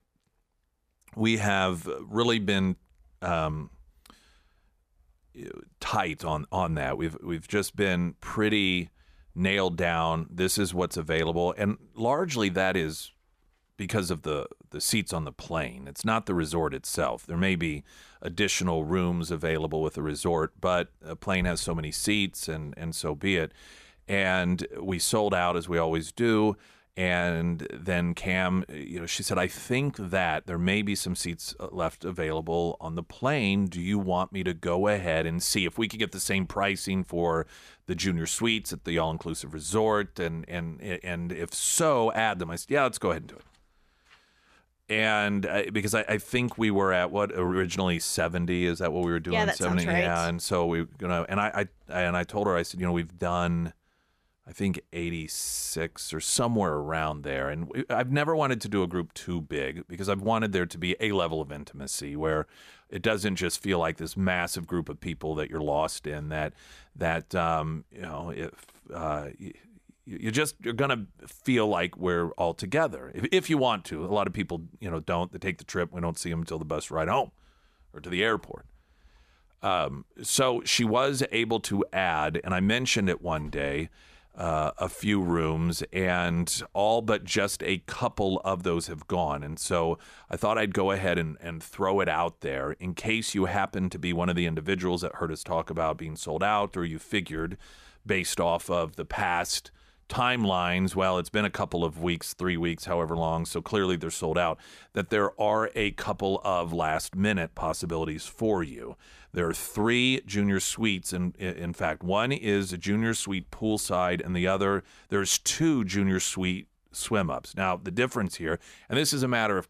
we have really been um, tight on on that. We've we've just been pretty nailed down. This is what's available, and largely that is because of the the seats on the plane it's not the resort itself there may be additional rooms available with the resort but a plane has so many seats and and so be it and we sold out as we always do and then cam you know she said i think that there may be some seats left available on the plane do you want me to go ahead and see if we could get the same pricing for the junior suites at the all inclusive resort and and and if so add them i said yeah let's go ahead and do it and uh, because I, I think we were at what originally 70 is that what we were doing? Yeah, that 70, sounds right. yeah and so we're gonna, you know, and, I, I, and I told her, I said, you know, we've done I think 86 or somewhere around there. And I've never wanted to do a group too big because I've wanted there to be a level of intimacy where it doesn't just feel like this massive group of people that you're lost in that, that, um, you know, if, uh, y- you' just you're gonna feel like we're all together. If, if you want to, a lot of people you know don't they take the trip. we don't see them until the bus ride home or to the airport. Um, so she was able to add, and I mentioned it one day, uh, a few rooms and all but just a couple of those have gone. And so I thought I'd go ahead and, and throw it out there in case you happen to be one of the individuals that heard us talk about being sold out or you figured based off of the past, timelines well it's been a couple of weeks 3 weeks however long so clearly they're sold out that there are a couple of last minute possibilities for you there are three junior suites and in, in fact one is a junior suite poolside and the other there's two junior suite swim ups now the difference here and this is a matter of